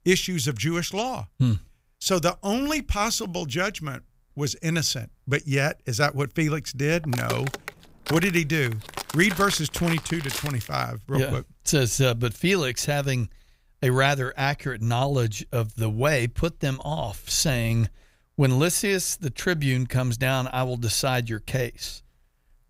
issues of Jewish law. Hmm. So the only possible judgment was innocent. But yet, is that what Felix did? No. What did he do? Read verses twenty-two to twenty-five, real yeah. quick. It says, uh, but Felix having. A rather accurate knowledge of the way put them off, saying, When Lysias the tribune comes down, I will decide your case.